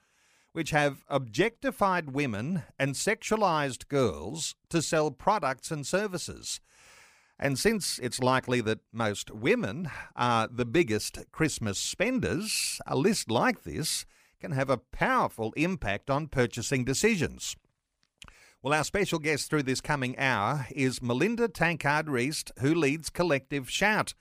which have objectified women and sexualized girls to sell products and services and since it's likely that most women are the biggest christmas spenders a list like this can have a powerful impact on purchasing decisions. well our special guest through this coming hour is melinda tankard reist who leads collective shout